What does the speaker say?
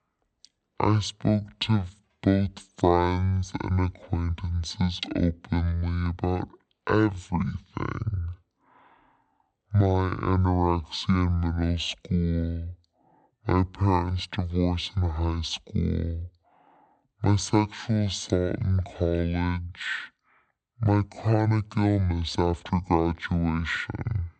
I spoke to both friends and acquaintances openly about everything. My anorexia in middle school, my parents' divorce in high school, my sexual assault in college, my chronic illness after graduation.